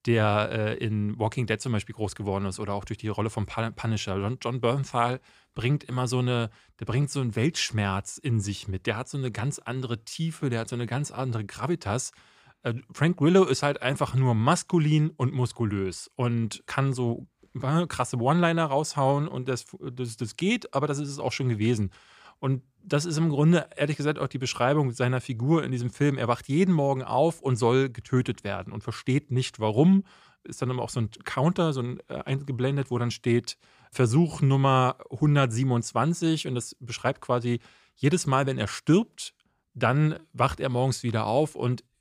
der äh, in Walking Dead zum Beispiel groß geworden ist oder auch durch die Rolle von Pun- Punisher. John, John Burnthal bringt immer so eine, der bringt so einen Weltschmerz in sich mit. Der hat so eine ganz andere Tiefe, der hat so eine ganz andere Gravitas. Äh, Frank Grillo ist halt einfach nur maskulin und muskulös und kann so krasse One-Liner raushauen und das, das, das geht, aber das ist es auch schon gewesen. Und das ist im Grunde, ehrlich gesagt, auch die Beschreibung seiner Figur in diesem Film. Er wacht jeden Morgen auf und soll getötet werden und versteht nicht warum. Ist dann immer auch so ein Counter, so ein eingeblendet, wo dann steht Versuch Nummer 127 und das beschreibt quasi jedes Mal, wenn er stirbt, dann wacht er morgens wieder auf und